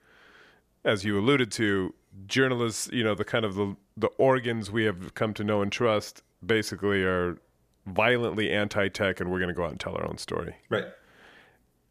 as you alluded to, Journalists, you know, the kind of the the organs we have come to know and trust basically are violently anti-tech, and we're going to go out and tell our own story right.